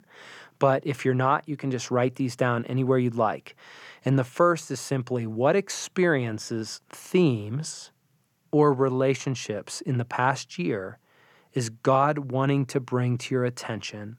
but if you're not, you can just write these down anywhere you'd like. And the first is simply what experiences, themes, or relationships in the past year is God wanting to bring to your attention